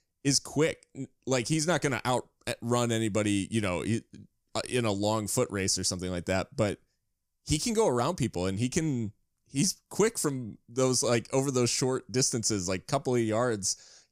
is quick like he's not gonna outrun anybody you know in a long foot race or something like that but he can go around people and he can he's quick from those like over those short distances like couple of yards